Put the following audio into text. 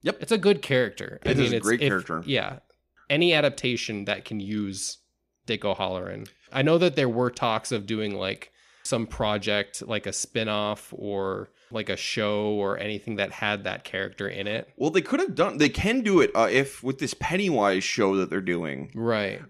Yep. It's a good character. I it mean, is a it's, great if, character. Yeah. Any adaptation that can use Dick Halloran. I know that there were talks of doing like some project, like a spin-off or like a show or anything that had that character in it. Well, they could have done they can do it uh, if with this Pennywise show that they're doing. Right.